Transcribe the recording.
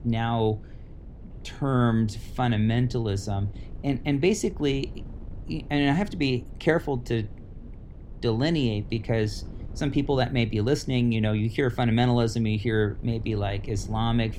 now termed fundamentalism and and basically and I have to be careful to delineate because some people that may be listening, you know you hear fundamentalism, you hear maybe like Islamic